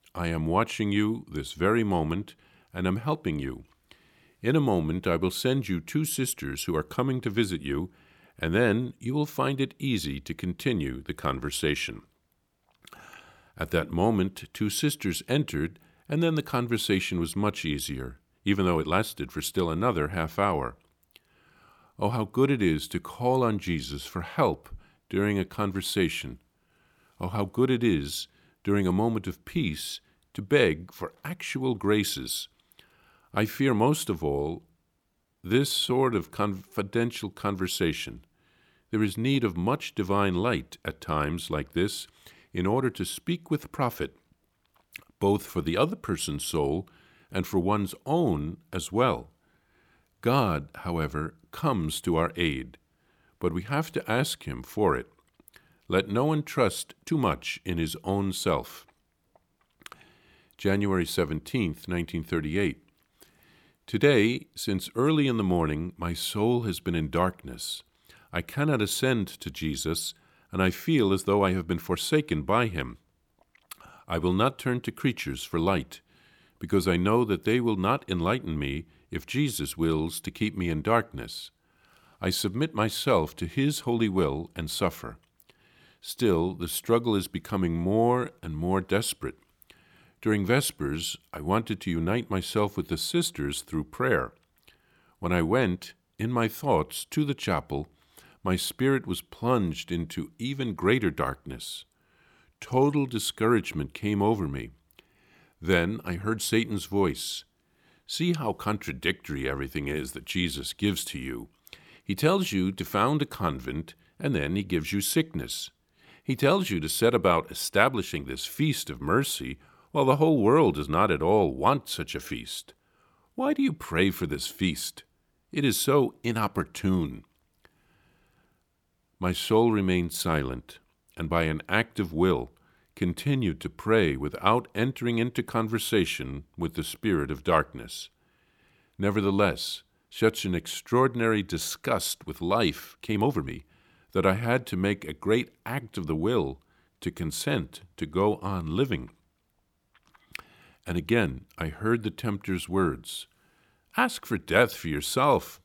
I am watching you this very moment. And I am helping you. In a moment, I will send you two sisters who are coming to visit you, and then you will find it easy to continue the conversation. At that moment, two sisters entered, and then the conversation was much easier, even though it lasted for still another half hour. Oh, how good it is to call on Jesus for help during a conversation! Oh, how good it is, during a moment of peace, to beg for actual graces. I fear most of all this sort of confidential conversation. There is need of much divine light at times like this in order to speak with profit, both for the other person's soul and for one's own as well. God, however, comes to our aid, but we have to ask Him for it. Let no one trust too much in his own self. January 17th, 1938. Today, since early in the morning, my soul has been in darkness. I cannot ascend to Jesus, and I feel as though I have been forsaken by him. I will not turn to creatures for light, because I know that they will not enlighten me if Jesus wills to keep me in darkness. I submit myself to his holy will and suffer. Still, the struggle is becoming more and more desperate. During Vespers, I wanted to unite myself with the sisters through prayer. When I went, in my thoughts, to the chapel, my spirit was plunged into even greater darkness. Total discouragement came over me. Then I heard Satan's voice. See how contradictory everything is that Jesus gives to you. He tells you to found a convent, and then He gives you sickness. He tells you to set about establishing this feast of mercy while the whole world does not at all want such a feast. Why do you pray for this feast? It is so inopportune." My soul remained silent, and by an act of will continued to pray without entering into conversation with the spirit of darkness. Nevertheless, such an extraordinary disgust with life came over me that I had to make a great act of the will to consent to go on living. And again i heard the tempter's words ask for death for yourself